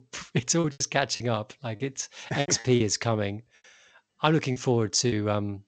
it's all just catching up. Like it's XP is coming. I'm looking forward to um,